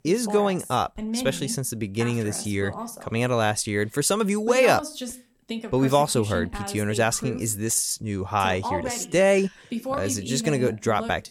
is going up, especially since the beginning of this year, coming out of last year, and for some of you, way up. But we've also heard PT owners asking, is this new high here to stay? Uh, is it just going to go drop back